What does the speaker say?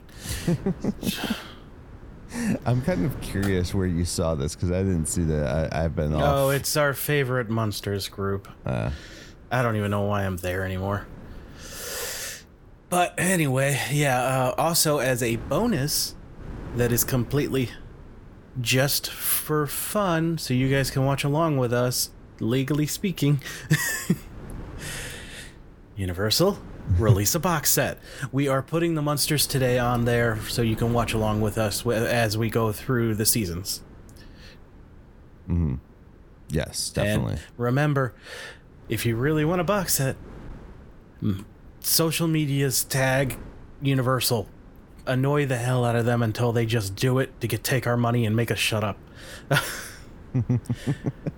I'm kind of curious where you saw this because I didn't see that. I've been. Oh, off. it's our favorite monsters group. Uh. I don't even know why I'm there anymore. But anyway, yeah. Uh, also, as a bonus, that is completely just for fun. So you guys can watch along with us, legally speaking. Universal. Release a box set. We are putting the monsters today on there so you can watch along with us as we go through the seasons. Mm-hmm. Yes, definitely. And remember, if you really want a box set, social media's tag universal. Annoy the hell out of them until they just do it to get take our money and make us shut up.